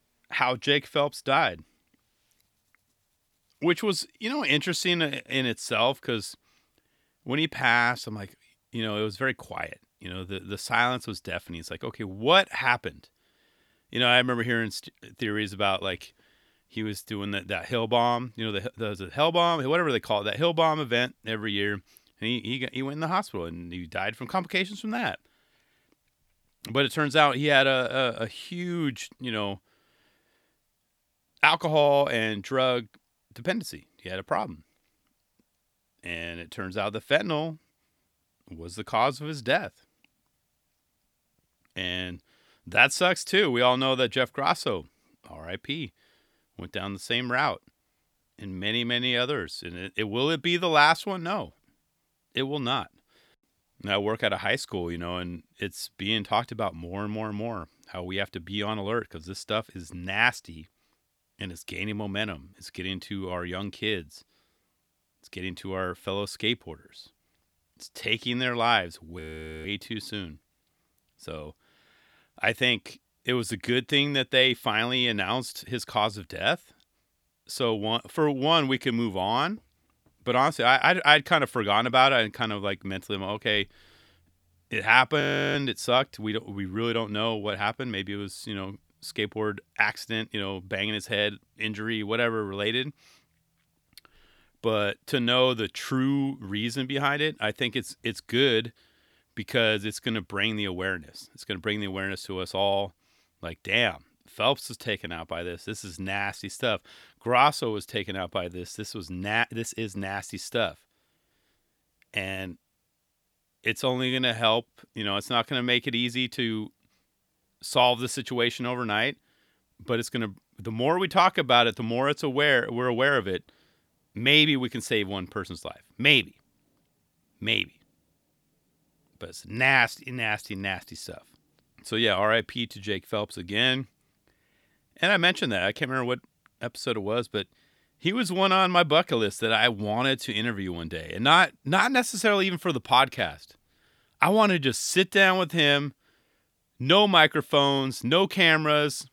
how jake phelps died which was you know interesting in itself because when he passed i'm like you know it was very quiet you know the, the silence was deafening it's like okay what happened you know i remember hearing theories about like he was doing that, that Hill Bomb, you know, the Hill Bomb, whatever they call it, that Hill Bomb event every year. And he he, got, he went in the hospital and he died from complications from that. But it turns out he had a, a, a huge, you know, alcohol and drug dependency. He had a problem. And it turns out the fentanyl was the cause of his death. And that sucks too. We all know that Jeff Grosso, R.I.P., Went down the same route and many, many others. And it, it will it be the last one? No. It will not. And I work out of high school, you know, and it's being talked about more and more and more how we have to be on alert because this stuff is nasty and it's gaining momentum. It's getting to our young kids. It's getting to our fellow skateboarders. It's taking their lives way too soon. So I think it was a good thing that they finally announced his cause of death. So one, for one we can move on. But honestly, I I would kind of forgotten about it. and kind of like mentally, "Okay, it happened, it sucked. We don't, we really don't know what happened. Maybe it was, you know, skateboard accident, you know, banging his head, injury, whatever related. But to know the true reason behind it, I think it's it's good because it's going to bring the awareness. It's going to bring the awareness to us all like, damn, Phelps is taken out by this. This is nasty stuff. Grosso was taken out by this. This was na- this is nasty stuff. And it's only gonna help, you know, it's not gonna make it easy to solve the situation overnight. But it's gonna the more we talk about it, the more it's aware we're aware of it. Maybe we can save one person's life. Maybe. Maybe. But it's nasty, nasty, nasty stuff. So yeah, R.I.P. to Jake Phelps again. And I mentioned that. I can't remember what episode it was but he was one on my bucket list that i wanted to interview one day and not not necessarily even for the podcast i want to just sit down with him no microphones no cameras